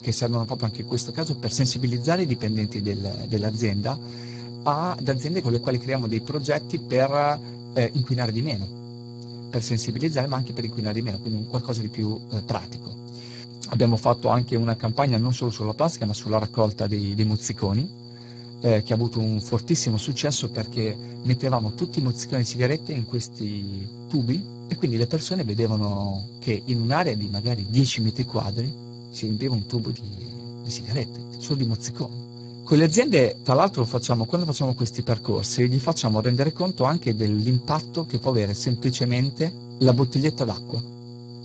che servono proprio anche in questo caso per sensibilizzare i dipendenti del, dell'azienda, ad aziende con le quali creiamo dei progetti per eh, inquinare di meno, per sensibilizzare ma anche per inquinare di meno, quindi un qualcosa di più eh, pratico. Abbiamo fatto anche una campagna non solo sulla plastica, ma sulla raccolta dei, dei mozziconi. Eh, che ha avuto un fortissimo successo perché mettevamo tutti i mozziconi di sigarette in questi tubi e quindi le persone vedevano che in un'area di magari 10 metri quadri si riempiva un tubo di, di sigarette, di, solo di mozziconi. Con le aziende, tra l'altro, facciamo quando facciamo questi percorsi, gli facciamo rendere conto anche dell'impatto che può avere semplicemente la bottiglietta d'acqua.